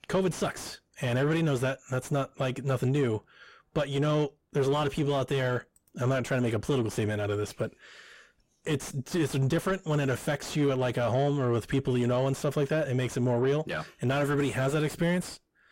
COVID sucks. And everybody knows that that's not like nothing new, but you know, there's a lot of people out there. I'm not trying to make a political statement out of this, but it's, it's different when it affects you at like a home or with people, you know, and stuff like that. It makes it more real. Yeah. And not everybody has that experience.